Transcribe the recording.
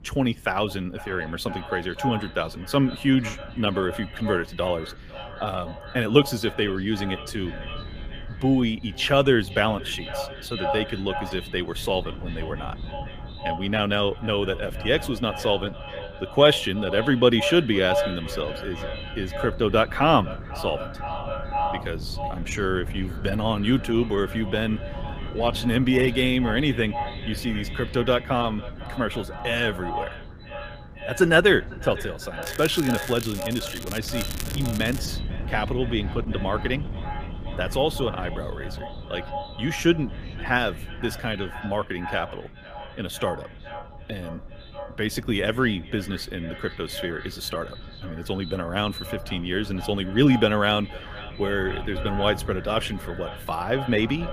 20,000 Ethereum or something crazy or 200,000, some huge number if you convert it to dollars. Um, and it looks as if they were using it to buoy each other's balance sheets so that they could look as if they were solvent when they were not. And we now know, know that FTX was not solvent. The question that everybody should be asking themselves is is crypto.com solvent? Because I'm sure if you've been on YouTube or if you've been watching an NBA game or anything, you see these crypto.com commercials everywhere. That's another telltale sign, especially in a fledgling industry. When I see immense capital being put into marketing, that's also an eyebrow raiser. Like you shouldn't have this kind of marketing capital. In a startup, and basically every business in the crypto sphere is a startup. I mean, it's only been around for 15 years, and it's only really been around where there's been widespread adoption for what five, maybe